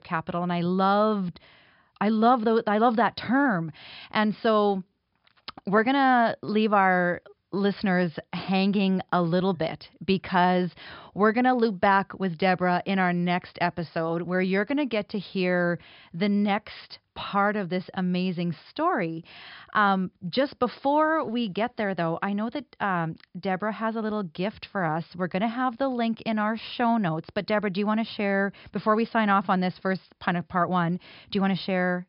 capital, and I loved, I love the, I love that term. And so we're going to leave our listeners hanging a little bit because we're going to loop back with deborah in our next episode where you're going to get to hear the next part of this amazing story um, just before we get there though i know that um, deborah has a little gift for us we're going to have the link in our show notes but deborah do you want to share before we sign off on this first part of part one do you want to share